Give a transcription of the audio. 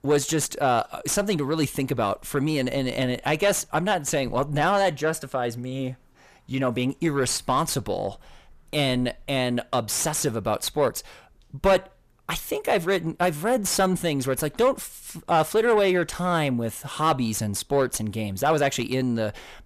was just uh, something to really think about for me, and and and I guess I'm not saying well now that justifies me, you know, being irresponsible and and obsessive about sports, but I think I've written I've read some things where it's like don't f- uh, flitter away your time with hobbies and sports and games. That was actually in the